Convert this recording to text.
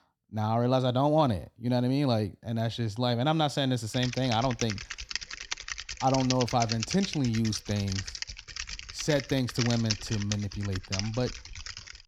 Now I realize I don't want it. You know what I mean? Like, and that's just life. And I'm not saying it's the same thing. I don't think, I don't know if I've intentionally used things, said things to women to manipulate them, but